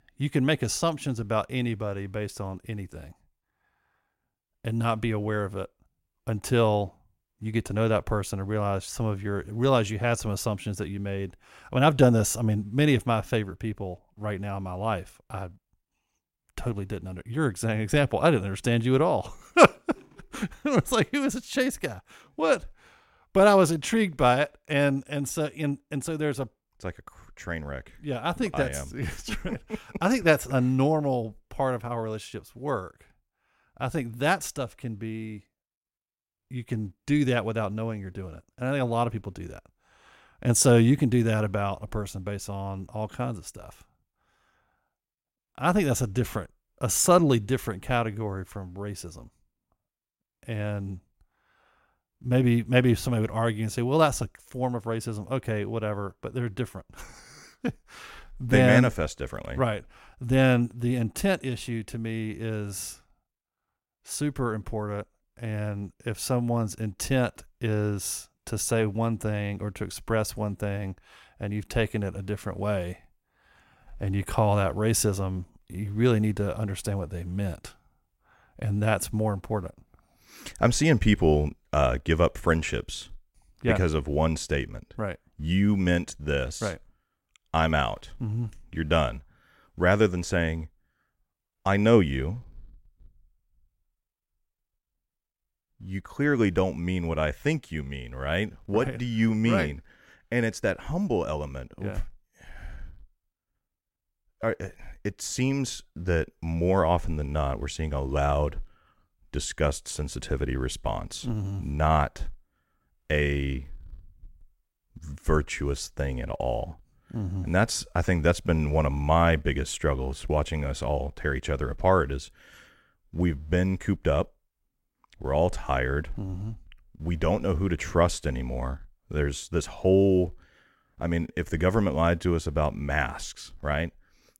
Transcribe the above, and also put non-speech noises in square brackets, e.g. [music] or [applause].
you can make assumptions about anybody based on anything and not be aware of it until you get to know that person and realize some of your realize you had some assumptions that you made. I mean I've done this, I mean, many of my favorite people right now in my life, I totally didn't under your exact example. I didn't understand you at all. [laughs] it was like who is a Chase guy? What? But I was intrigued by it. And and so and and so there's a it's like a train wreck yeah I think, I, that's, am. [laughs] I think that's a normal part of how relationships work i think that stuff can be you can do that without knowing you're doing it and i think a lot of people do that and so you can do that about a person based on all kinds of stuff i think that's a different a subtly different category from racism and maybe maybe somebody would argue and say well that's a form of racism okay whatever but they're different [laughs] [laughs] then, they manifest differently. Right. Then the intent issue to me is super important. And if someone's intent is to say one thing or to express one thing and you've taken it a different way and you call that racism, you really need to understand what they meant. And that's more important. I'm seeing people uh, give up friendships yeah. because of one statement. Right. You meant this. Right. I'm out. Mm-hmm. You're done. Rather than saying, I know you. You clearly don't mean what I think you mean, right? What right. do you mean? Right. And it's that humble element. Of... Yeah. It seems that more often than not, we're seeing a loud, disgust, sensitivity response, mm-hmm. not a virtuous thing at all. And that's, I think that's been one of my biggest struggles watching us all tear each other apart. Is we've been cooped up. We're all tired. Mm-hmm. We don't know who to trust anymore. There's this whole, I mean, if the government lied to us about masks, right?